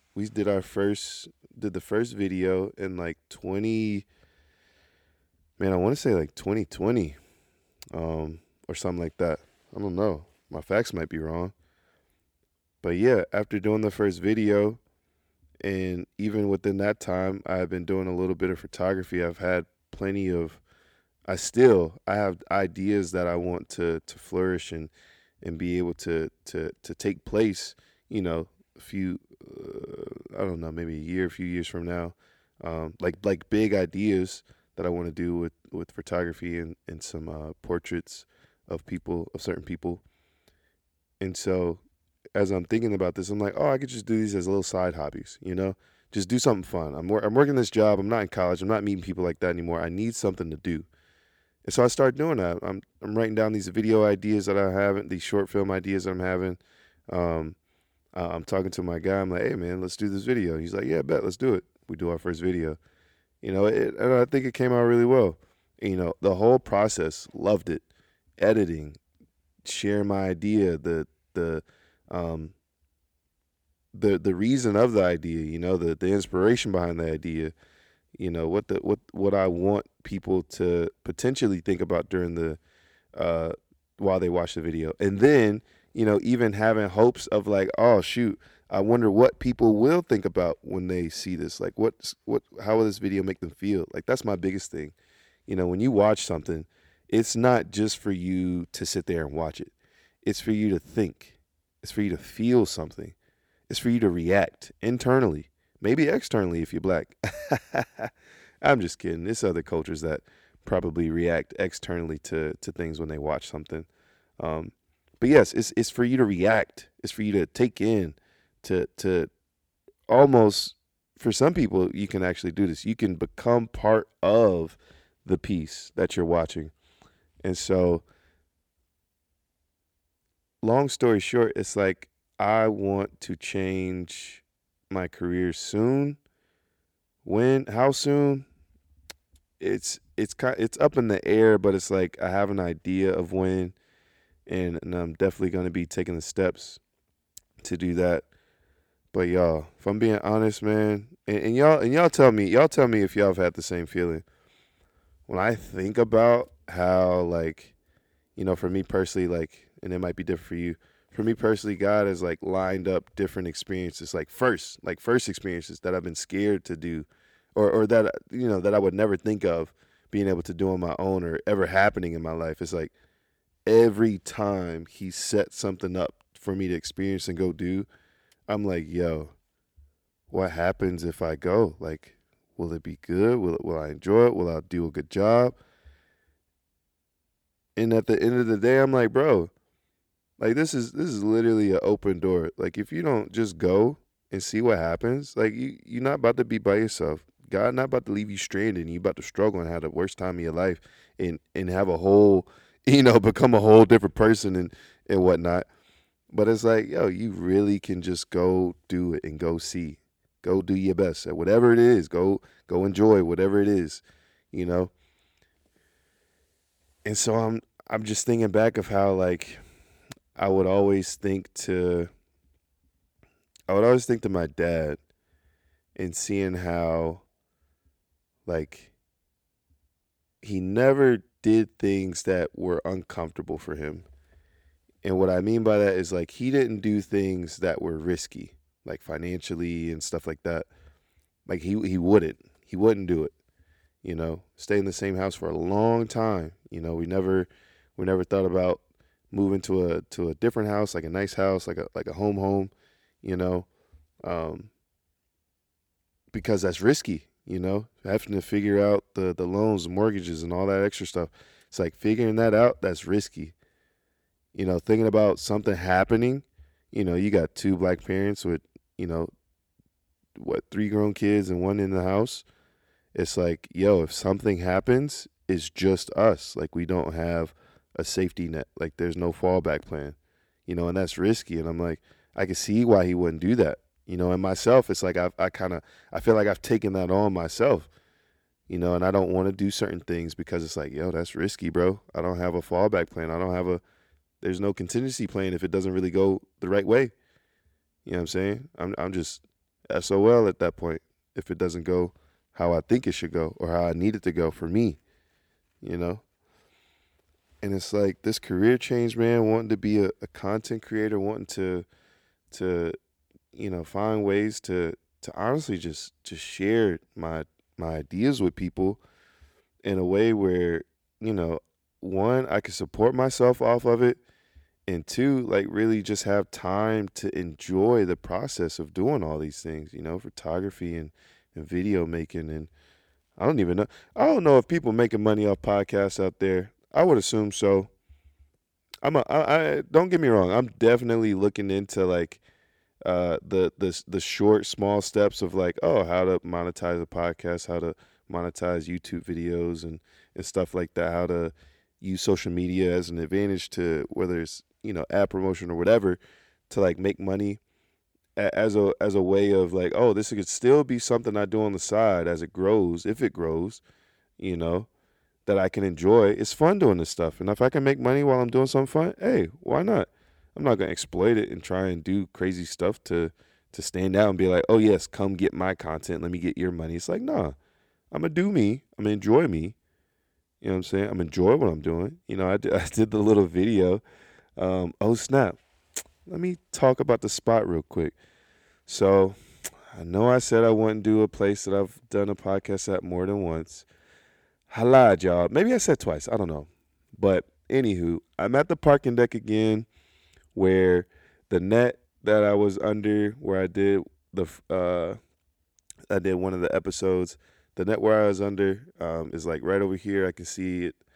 we did our first did the first video in like 20 man i want to say like 2020 um, or something like that i don't know my facts might be wrong but yeah after doing the first video and even within that time i've been doing a little bit of photography i've had plenty of i still i have ideas that i want to to flourish and and be able to to to take place you know a few uh, i don't know maybe a year a few years from now um, like like big ideas that i want to do with with photography and and some uh, portraits of people of certain people and so as I'm thinking about this, I'm like, oh, I could just do these as little side hobbies, you know? Just do something fun. I'm, wor- I'm working this job. I'm not in college. I'm not meeting people like that anymore. I need something to do. And so I started doing that. I'm, I'm writing down these video ideas that I haven't, these short film ideas that I'm having. Um, uh, I'm talking to my guy. I'm like, hey, man, let's do this video. And he's like, yeah, I bet. Let's do it. We do our first video. You know, it, and I think it came out really well. You know, the whole process, loved it. Editing, share my idea, the, the, um. The the reason of the idea, you know, the the inspiration behind the idea, you know, what the what what I want people to potentially think about during the, uh, while they watch the video, and then you know, even having hopes of like, oh shoot, I wonder what people will think about when they see this, like what's what, how will this video make them feel? Like that's my biggest thing, you know. When you watch something, it's not just for you to sit there and watch it; it's for you to think. It's for you to feel something. It's for you to react internally, maybe externally if you're black. I'm just kidding. There's other cultures that probably react externally to, to things when they watch something. Um, but yes, it's, it's for you to react. It's for you to take in to to almost. For some people, you can actually do this. You can become part of the piece that you're watching, and so. Long story short, it's like I want to change my career soon. When? How soon? It's it's kind it's up in the air, but it's like I have an idea of when, and, and I'm definitely gonna be taking the steps to do that. But y'all, if I'm being honest, man, and, and y'all and y'all tell me, y'all tell me if y'all have had the same feeling when I think about how, like, you know, for me personally, like. And it might be different for you. For me personally, God has like lined up different experiences, like first, like first experiences that I've been scared to do, or or that you know that I would never think of being able to do on my own or ever happening in my life. It's like every time He sets something up for me to experience and go do, I'm like, "Yo, what happens if I go? Like, will it be good? Will Will I enjoy it? Will I do a good job?" And at the end of the day, I'm like, "Bro." like this is this is literally an open door like if you don't just go and see what happens like you, you're not about to be by yourself god not about to leave you stranded and you're about to struggle and have the worst time of your life and and have a whole you know become a whole different person and and whatnot but it's like yo you really can just go do it and go see go do your best at whatever it is go go enjoy whatever it is you know and so i'm i'm just thinking back of how like i would always think to i would always think to my dad and seeing how like he never did things that were uncomfortable for him and what i mean by that is like he didn't do things that were risky like financially and stuff like that like he, he wouldn't he wouldn't do it you know stay in the same house for a long time you know we never we never thought about move into a to a different house like a nice house like a like a home home you know um because that's risky you know having to figure out the the loans mortgages and all that extra stuff it's like figuring that out that's risky you know thinking about something happening you know you got two black parents with you know what three grown kids and one in the house it's like yo if something happens it's just us like we don't have a safety net, like there's no fallback plan, you know, and that's risky. And I'm like, I can see why he wouldn't do that, you know. And myself, it's like I've, I, I kind of, I feel like I've taken that on myself, you know. And I don't want to do certain things because it's like, yo, that's risky, bro. I don't have a fallback plan. I don't have a, there's no contingency plan if it doesn't really go the right way. You know what I'm saying? I'm, I'm just, S O L at that point if it doesn't go how I think it should go or how I need it to go for me, you know. And it's like this career change man, wanting to be a, a content creator, wanting to to, you know, find ways to to honestly just to share my my ideas with people in a way where, you know, one, I can support myself off of it, and two, like really just have time to enjoy the process of doing all these things, you know, photography and, and video making and I don't even know. I don't know if people making money off podcasts out there. I would assume so. I'm a I I don't get me wrong, I'm definitely looking into like uh the the the short small steps of like oh, how to monetize a podcast, how to monetize YouTube videos and and stuff like that, how to use social media as an advantage to whether it's, you know, ad promotion or whatever to like make money a, as a as a way of like oh, this could still be something I do on the side as it grows, if it grows, you know that i can enjoy It's fun doing this stuff and if i can make money while i'm doing something fun hey why not i'm not going to exploit it and try and do crazy stuff to to stand out and be like oh yes come get my content let me get your money it's like nah i'm going to do me i'm going enjoy me you know what i'm saying i'm enjoying enjoy what i'm doing you know i did, I did the little video um, oh snap let me talk about the spot real quick so i know i said i wouldn't do a place that i've done a podcast at more than once I lied, y'all. Maybe I said twice. I don't know, but anywho, I'm at the parking deck again, where the net that I was under, where I did the, uh I did one of the episodes. The net where I was under um, is like right over here. I can see it